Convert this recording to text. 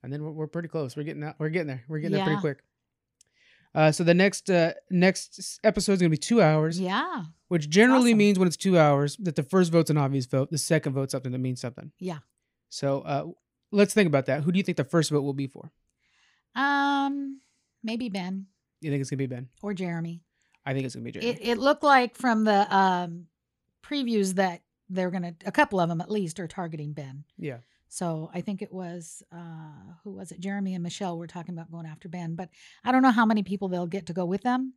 and then we're, we're pretty close we're getting that we're getting there we're getting yeah. there pretty quick uh, so the next uh next episode is gonna be two hours yeah which generally awesome. means when it's two hours that the first vote's an obvious vote the second vote's something that means something yeah so uh let's think about that who do you think the first vote will be for um maybe ben you think it's gonna be ben or jeremy i think it's gonna be jeremy it, it looked like from the um previews that they're gonna a couple of them at least are targeting ben yeah so I think it was, uh, who was it? Jeremy and Michelle were talking about going after Ben, but I don't know how many people they'll get to go with them.